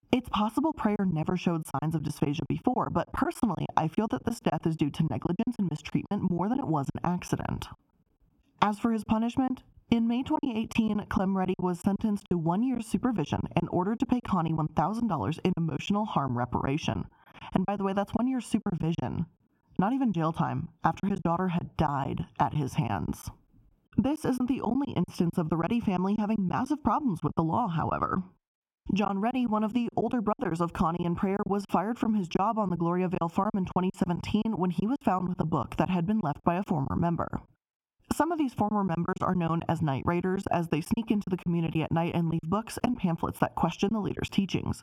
It's possible prayer never showed signs of dysphagia before, but personally, I feel that this death is due to negligence and mistreatment more than it was an accident. As for his punishment, in May 2018, Clem Reddy was sentenced to one year's supervision and ordered to pay Connie $1,000 in emotional harm reparation. And by the way, that's one year's supervision, not even jail time, after his daughter had died at his hands. This isn't the only instance of the Reddy family having massive problems with the law, however john reddy one of the older brothers of connie and prayer was fired from his job on the gloria vale farm in 2017 when he was found with a book that had been left by a former member some of these former members are known as night raiders as they sneak into the community at night and leave books and pamphlets that question the leader's teachings